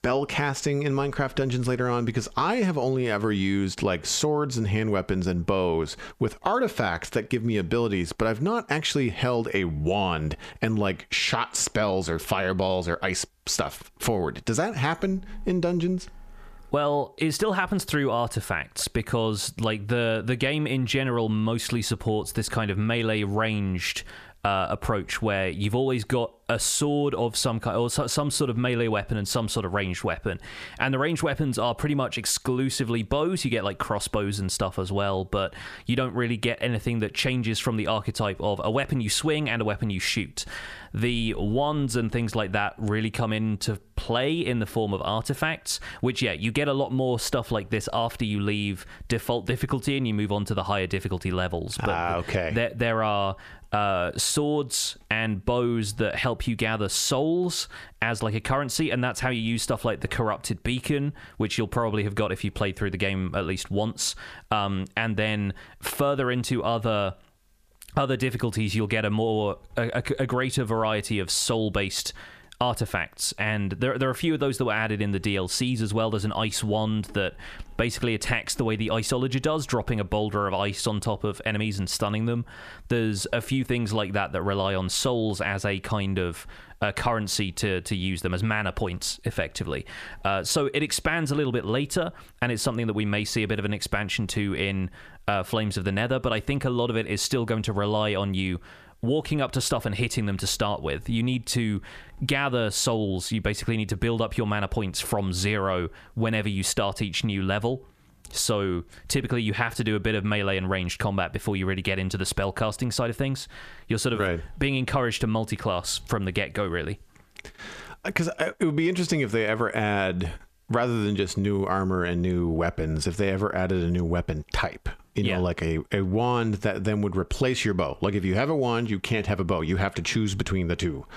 casting in Minecraft dungeons later on? Because I have only ever used like swords and hand weapons and bows with artifacts that give me abilities, but I've not actually held a wand and like shot spells or fireballs or ice stuff forward. Does that happen in dungeons? Well, it still happens through artifacts because like the the game in general mostly supports this kind of melee ranged Uh, Approach where you've always got a sword of some kind, or some sort of melee weapon and some sort of ranged weapon. And the ranged weapons are pretty much exclusively bows. You get like crossbows and stuff as well, but you don't really get anything that changes from the archetype of a weapon you swing and a weapon you shoot. The wands and things like that really come into play in the form of artifacts, which, yeah, you get a lot more stuff like this after you leave default difficulty and you move on to the higher difficulty levels. Ah, okay. there, There are. Uh, swords and bows that help you gather souls as like a currency and that's how you use stuff like the corrupted beacon which you'll probably have got if you played through the game at least once um, and then further into other other difficulties you'll get a more a, a greater variety of soul based artifacts and there, there are a few of those that were added in the dlc's as well there's an ice wand that basically attacks the way the ice oliger does dropping a boulder of ice on top of enemies and stunning them there's a few things like that that rely on souls as a kind of a currency to, to use them as mana points, effectively. Uh, so it expands a little bit later, and it's something that we may see a bit of an expansion to in uh, Flames of the Nether, but I think a lot of it is still going to rely on you walking up to stuff and hitting them to start with. You need to gather souls, you basically need to build up your mana points from zero whenever you start each new level. So, typically, you have to do a bit of melee and ranged combat before you really get into the spellcasting side of things. You're sort of right. being encouraged to multi class from the get go, really. Because it would be interesting if they ever add, rather than just new armor and new weapons, if they ever added a new weapon type, you yeah. know, like a, a wand that then would replace your bow. Like, if you have a wand, you can't have a bow. You have to choose between the two.